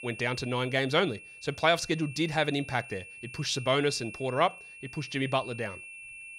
went down to nine games only. So playoff schedule did have an impact there. It pushed Sabonis and Porter up, it pushed Jimmy Butler down.